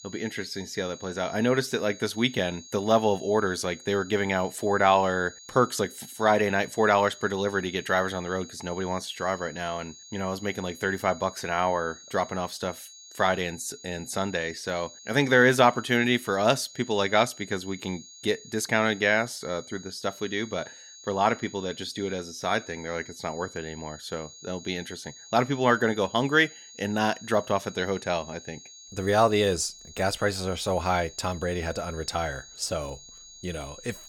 be interesting to see how that plays out. I noticed that, like, this weekend, the level of orders, like, they were giving out $4 perks, like, f- Friday night, $4 per delivery to get drivers on the road because nobody wants to drive right now. And, you know, I was making like 35 bucks an hour dropping off stuff friday and, and sunday so i think there is opportunity for us people like us because we can get discounted gas uh, through the stuff we do but for a lot of people that just do it as a side thing they're like it's not worth it anymore so that'll be interesting a lot of people are going to go hungry and not dropped off at their hotel i think the reality is gas prices are so high tom brady had to unretire so you know if